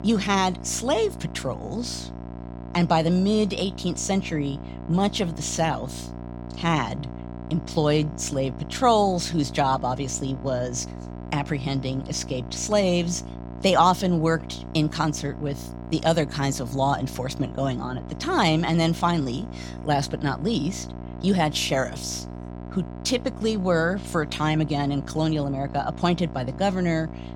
You had slave patrols, and by the mid 18th century, much of the South had employed slave patrols whose job obviously was apprehending escaped slaves. They often worked in concert with the other kinds of law enforcement going on at the time. And then finally, last but not least, you had sheriffs who typically were, for a time again in colonial America, appointed by the governor.